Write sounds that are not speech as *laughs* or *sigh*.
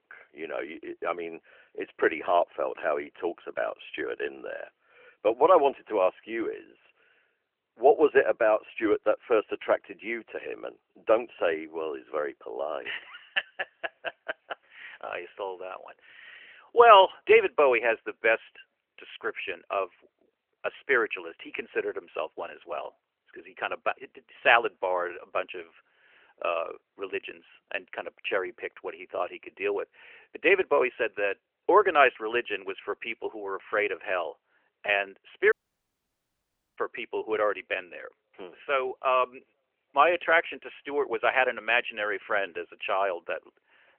You know, you, I mean, it's pretty heartfelt how he talks about Stuart in there. But what I wanted to ask you is what was it about stuart that first attracted you to him and don't say well he's very polite *laughs* oh, you stole that one well david bowie has the best description of a spiritualist he considered himself one as well because he kind of he salad-barred a bunch of uh, religions and kind of cherry-picked what he thought he could deal with but david bowie said that organized religion was for people who were afraid of hell and spiritualism for people who had already been there. Hmm. So um, my attraction to Stuart was I had an imaginary friend as a child that,